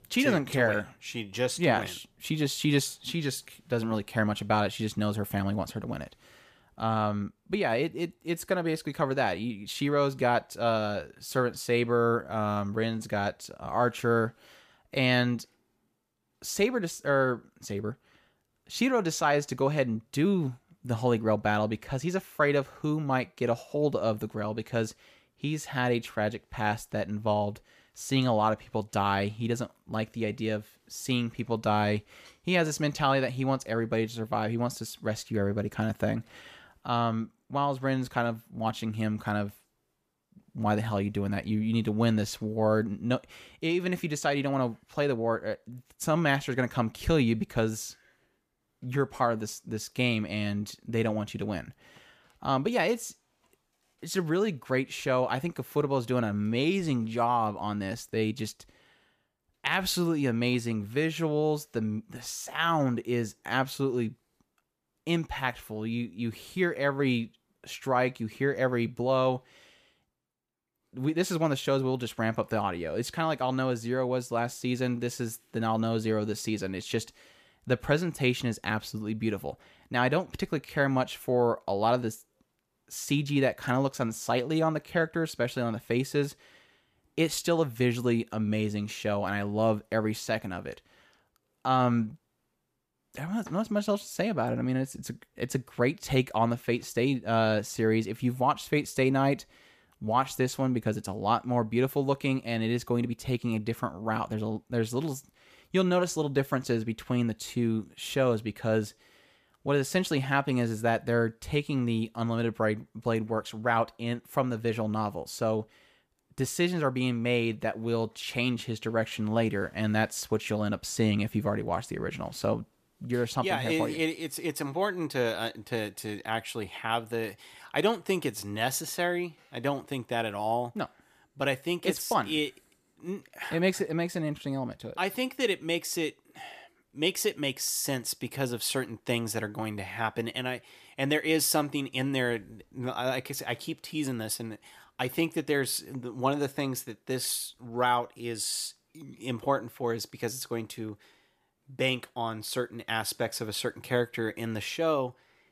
she doesn't care. Win. She just yeah, she, she just she just she just doesn't really care much about it. She just knows her family wants her to win it. Um, but yeah, it it it's going to basically cover that. shiro has got uh servant saber, um Rin's got uh, archer and Saber or er, Saber shiro decides to go ahead and do the holy grail battle because he's afraid of who might get a hold of the grail because he's had a tragic past that involved seeing a lot of people die he doesn't like the idea of seeing people die he has this mentality that he wants everybody to survive he wants to rescue everybody kind of thing while um, brin's kind of watching him kind of why the hell are you doing that you, you need to win this war No, even if you decide you don't want to play the war some master's going to come kill you because you're part of this this game and they don't want you to win. Um but yeah, it's it's a really great show. I think the football is doing an amazing job on this. They just absolutely amazing visuals. The the sound is absolutely impactful. You you hear every strike, you hear every blow. We this is one of the shows where we'll just ramp up the audio. It's kind of like I'll know 0 was last season. This is the I'll know 0 this season. It's just the presentation is absolutely beautiful. Now, I don't particularly care much for a lot of this CG that kind of looks unsightly on the character, especially on the faces. It's still a visually amazing show, and I love every second of it. Um, there's not much else to say about it. I mean, it's, it's, a, it's a great take on the Fate Stay uh, series. If you've watched Fate Stay Night, watch this one because it's a lot more beautiful looking, and it is going to be taking a different route. There's a there's little. You'll notice little differences between the two shows because what is essentially happening is is that they're taking the Unlimited Blade, Blade Works route in from the visual novel. So decisions are being made that will change his direction later, and that's what you'll end up seeing if you've already watched the original. So you're something. Yeah, it, you. it, it's it's important to uh, to to actually have the. I don't think it's necessary. I don't think that at all. No, but I think it's, it's fun. It, it makes it it makes an interesting element to it. I think that it makes it makes it make sense because of certain things that are going to happen and I and there is something in there like I guess I keep teasing this and I think that there's one of the things that this route is important for is because it's going to bank on certain aspects of a certain character in the show